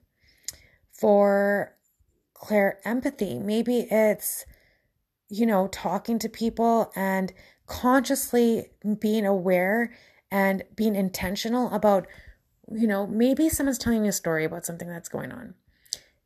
for claire empathy maybe it's you know talking to people and consciously being aware and being intentional about you know maybe someone's telling you a story about something that's going on